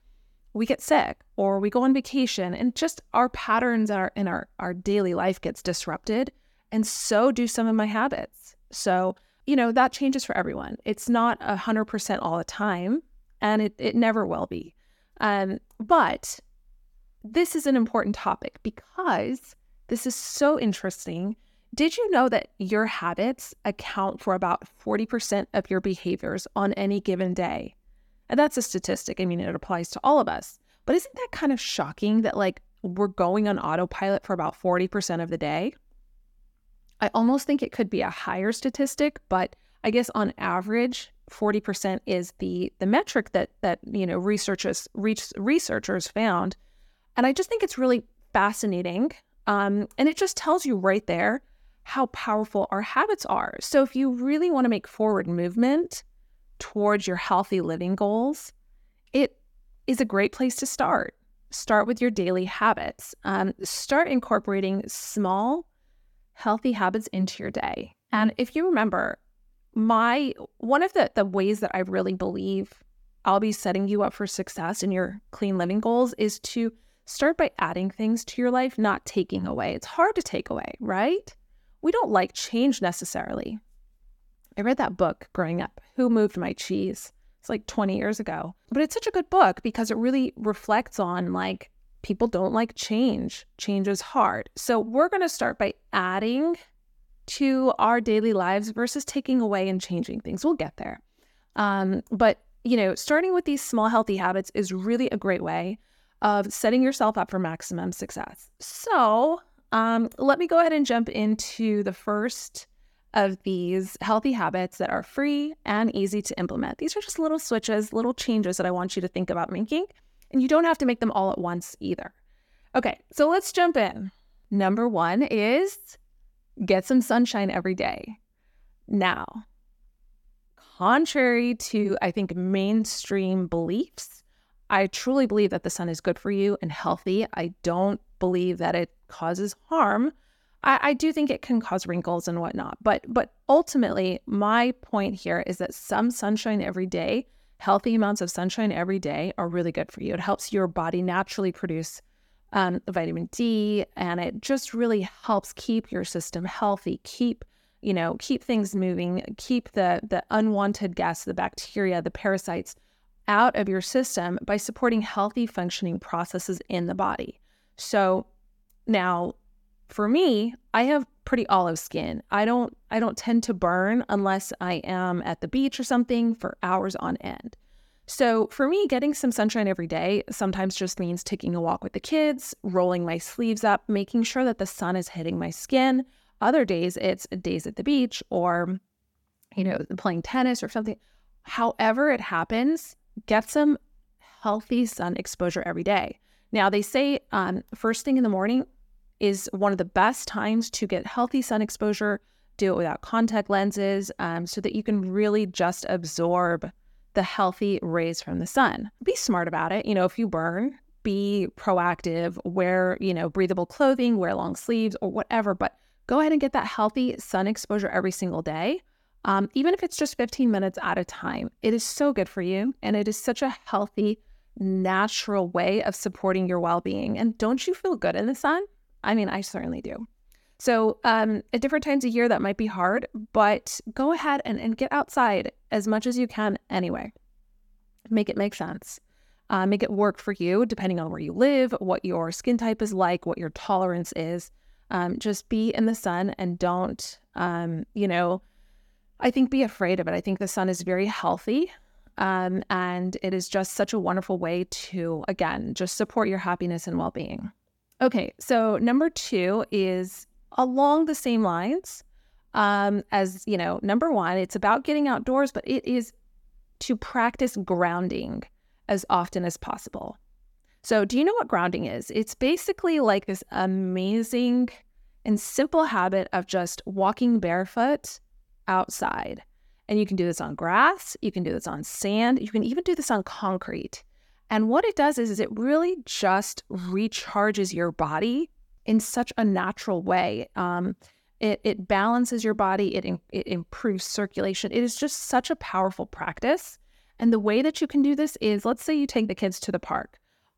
we get sick or we go on vacation and just our patterns are in our, our daily life gets disrupted and so do some of my habits so you know that changes for everyone it's not 100% all the time and it, it never will be um, but this is an important topic because this is so interesting did you know that your habits account for about 40% of your behaviors on any given day and that's a statistic. I mean, it applies to all of us. But isn't that kind of shocking that like we're going on autopilot for about forty percent of the day? I almost think it could be a higher statistic, but I guess on average, forty percent is the the metric that that you know researchers re- researchers found. And I just think it's really fascinating. Um, And it just tells you right there how powerful our habits are. So if you really want to make forward movement towards your healthy living goals it is a great place to start start with your daily habits um, start incorporating small healthy habits into your day and if you remember my one of the, the ways that i really believe i'll be setting you up for success in your clean living goals is to start by adding things to your life not taking away it's hard to take away right we don't like change necessarily i read that book growing up who moved my cheese it's like 20 years ago but it's such a good book because it really reflects on like people don't like change change is hard so we're going to start by adding to our daily lives versus taking away and changing things we'll get there um, but you know starting with these small healthy habits is really a great way of setting yourself up for maximum success so um, let me go ahead and jump into the first of these healthy habits that are free and easy to implement. These are just little switches, little changes that I want you to think about making, and you don't have to make them all at once either. Okay, so let's jump in. Number 1 is get some sunshine every day. Now, contrary to I think mainstream beliefs, I truly believe that the sun is good for you and healthy. I don't believe that it causes harm. I do think it can cause wrinkles and whatnot, but but ultimately my point here is that some sunshine every day, healthy amounts of sunshine every day are really good for you. It helps your body naturally produce um, vitamin D and it just really helps keep your system healthy, keep, you know, keep things moving, keep the the unwanted gas, the bacteria, the parasites out of your system by supporting healthy functioning processes in the body. So now for me i have pretty olive skin i don't i don't tend to burn unless i am at the beach or something for hours on end so for me getting some sunshine every day sometimes just means taking a walk with the kids rolling my sleeves up making sure that the sun is hitting my skin other days it's days at the beach or you know playing tennis or something however it happens get some healthy sun exposure every day now they say um, first thing in the morning is one of the best times to get healthy sun exposure. Do it without contact lenses um, so that you can really just absorb the healthy rays from the sun. Be smart about it. You know, if you burn, be proactive, wear, you know, breathable clothing, wear long sleeves or whatever, but go ahead and get that healthy sun exposure every single day, um, even if it's just 15 minutes at a time. It is so good for you and it is such a healthy, natural way of supporting your well being. And don't you feel good in the sun? I mean, I certainly do. So, um, at different times of year, that might be hard, but go ahead and, and get outside as much as you can anyway. Make it make sense. Uh, make it work for you, depending on where you live, what your skin type is like, what your tolerance is. Um, just be in the sun and don't, um, you know, I think be afraid of it. I think the sun is very healthy um, and it is just such a wonderful way to, again, just support your happiness and well being. Okay, so number two is along the same lines um, as, you know, number one, it's about getting outdoors, but it is to practice grounding as often as possible. So, do you know what grounding is? It's basically like this amazing and simple habit of just walking barefoot outside. And you can do this on grass, you can do this on sand, you can even do this on concrete and what it does is, is it really just recharges your body in such a natural way um, it, it balances your body it, in, it improves circulation it is just such a powerful practice and the way that you can do this is let's say you take the kids to the park